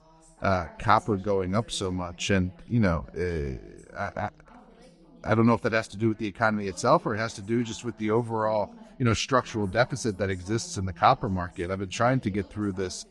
uh copper going up so much? And you know, uh, I I don't know if that has to do with the economy itself, or it has to do just with the overall you know structural deficit that exists in the copper market. I've been trying to get through this